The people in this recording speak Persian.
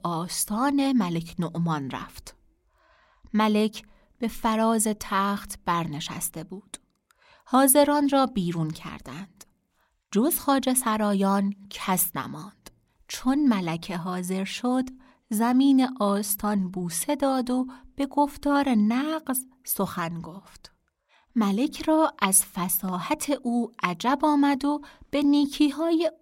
آستان ملک نعمان رفت. ملک به فراز تخت برنشسته بود. حاضران را بیرون کردند. جز خاج سرایان کس نماند چون ملکه حاضر شد زمین آستان بوسه داد و به گفتار نقض سخن گفت ملک را از فساحت او عجب آمد و به نیکی های